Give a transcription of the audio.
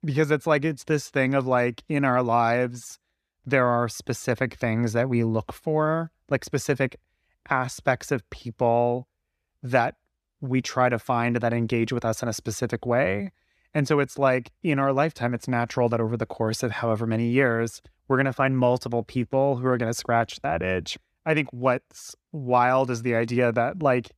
because it's like it's this thing of like in our lives there are specific things that we look for like specific aspects of people that we try to find that engage with us in a specific way and so it's like in our lifetime it's natural that over the course of however many years we're going to find multiple people who are going to scratch that itch i think what's wild is the idea that like